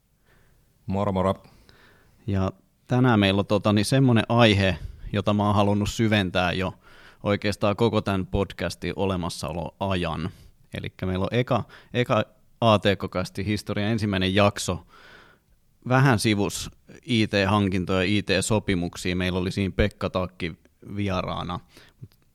Moro, moro. Ja tänään meillä on tota, niin semmoinen aihe, jota mä oon halunnut syventää jo oikeastaan koko tämän podcastin olemassaoloajan. Eli meillä on eka, eka historia, ensimmäinen jakso. Vähän sivus IT-hankintoja, ja IT-sopimuksia. Meillä oli siinä Pekka Takki vieraana.